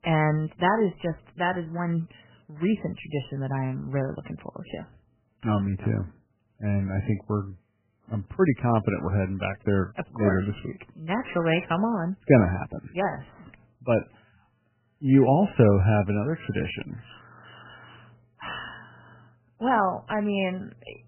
And that is just that is one recent tradition that I am really looking forward to. Oh, me too. Oh. And I think we're. I'm pretty confident we're heading back there of later course. this week. Naturally, come on, It's going to happen. Yes, but you also have another tradition well I mean